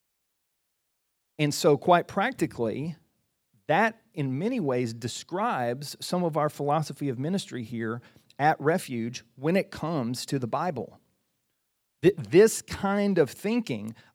And so, quite practically, that in many ways describes some of our philosophy of ministry here at Refuge when it comes to the Bible. This kind of thinking